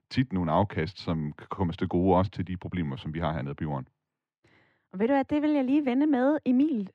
tit nogle afkast, som kan komme til gode også til de problemer, som vi har hernede på jorden. Og ved du hvad, det vil jeg lige vende med Emil